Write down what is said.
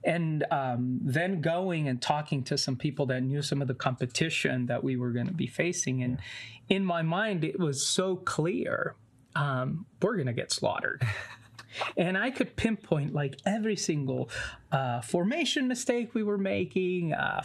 And um, then going and talking to some people that knew some of the competition that we were going to be facing. And yeah. in my mind, it was so clear um, we're going to get slaughtered. and I could pinpoint like every single. Uh, formation mistake we were making,